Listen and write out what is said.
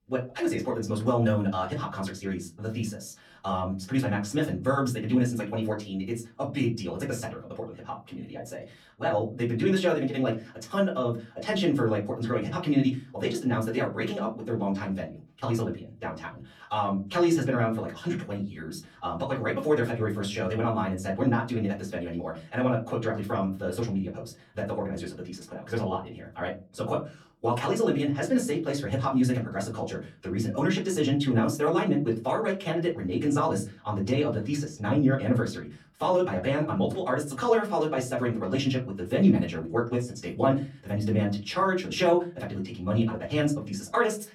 what i would say is portland's most well-known uh, hip-hop concert series the thesis um, it's produced by Max Smith and Verbs. They've been doing it since like 2014. It's a big deal. It's like the center of the Portland hip hop community, I'd say. Well, they've been doing this show. They've been getting like a ton of attention for like Portland's growing hip hop community. Well, they just announced that they are breaking up with their longtime venue kelly's olympian downtown um, kelly's has been around for like 120 years um, but like right before their february first show they went online and said we're not doing it at this venue anymore and i want to quote directly from the social media post that the organizers of the thesis put out because there's a lot in here all right so quote while kelly's olympian has been a safe place for hip-hop music and progressive culture the recent ownership decision to announce their alignment with far-right candidate Renee Gonzalez on the day of the thesis nine-year anniversary, followed by a ban on multiple artists of color, followed by severing the relationship with the venue manager we've worked with since day one. The venue's demand to charge for the show, effectively taking money out of the hands of thesis artists,